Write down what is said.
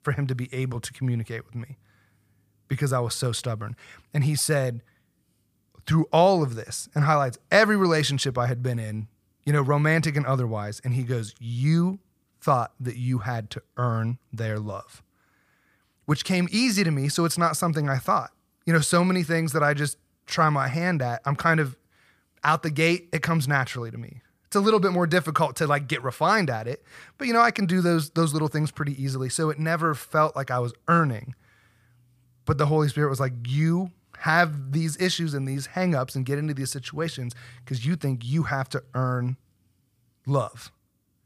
for him to be able to communicate with me because I was so stubborn. And he said, through all of this, and highlights every relationship I had been in, you know, romantic and otherwise. And he goes, You thought that you had to earn their love, which came easy to me. So it's not something I thought. You know, so many things that I just try my hand at, I'm kind of out the gate. It comes naturally to me a little bit more difficult to like get refined at it but you know i can do those those little things pretty easily so it never felt like i was earning but the holy spirit was like you have these issues and these hangups and get into these situations because you think you have to earn love